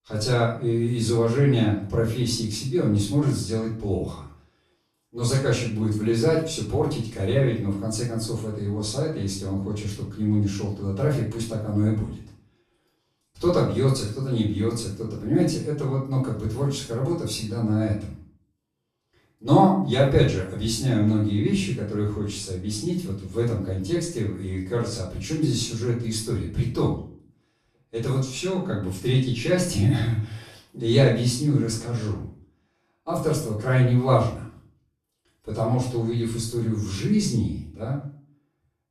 Хотя из уважения к профессии и к себе он не сможет сделать плохо. Но заказчик будет влезать, все портить, корявить. Но в конце концов это его сайт. И если он хочет, чтобы к нему не шел туда трафик, пусть так оно и будет. Кто-то бьется, кто-то не бьется, кто-то, понимаете. Это вот, ну, как бы творческая работа всегда на этом. Но я, опять же, объясняю многие вещи, которые хочется объяснить вот в этом контексте, и кажется, а при чем здесь сюжет и история? При том, это вот все как бы в третьей части я объясню и расскажу. Авторство крайне важно, потому что, увидев историю в жизни, да,